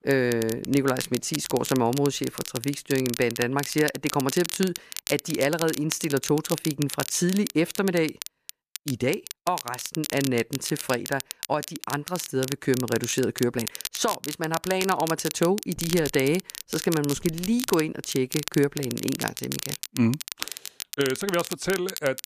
Øh, Nikolaj Smetis, som er områdeschef for Trafikstyringen i Danmark, siger, at det kommer til at betyde, at de allerede indstiller togtrafikken fra tidlig eftermiddag i dag og resten af natten til fredag, og at de andre steder vil køre med reduceret køreplan. Så hvis man har planer om at tage tog i de her dage, så skal man måske lige gå ind og tjekke køreplanen en gang til, Michael. Mm. Så kan vi også fortælle,